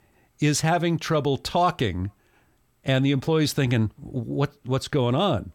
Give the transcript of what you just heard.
is having trouble talking, and the employee's thinking, "What what's going on?"